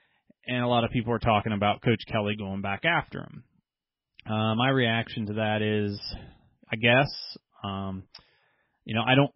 And a lot of people are talking about Coach Kelly going back after him. Uh, my reaction to that is, I guess um, you know I don't